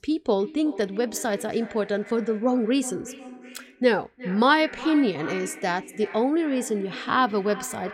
people think that websites are important for the wrong reasons. Now, my opinion is that the only reason you have a